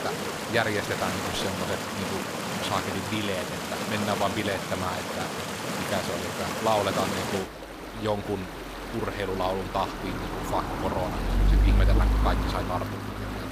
järjestetään niinku semmoiset niinku bileet, että mennään vain bileettämään, että mikä se oli, että lauletaan niinku jonkun urheilulaulun tahtiin niinku fuck corona, ja sitten ihmetellään, kun kaikki sai tartunnan sille,